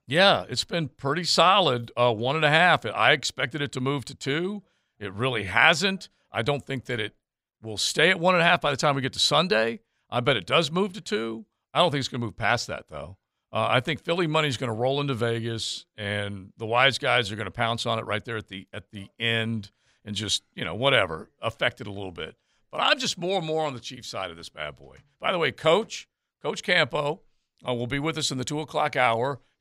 Yeah, it's been pretty solid, uh, one and a half. I expected it to move to two. It really hasn't. I don't think that it will stay at one and a half by the time we get to Sunday. I bet it does move to two. I don't think it's going to move past that, though. Uh, I think Philly money's going to roll into Vegas, and the wise guys are going to pounce on it right there at the at the end, and just you know whatever affect it a little bit. But I'm just more and more on the Chief side of this bad boy. By the way, Coach Coach Campo uh, will be with us in the two o'clock hour.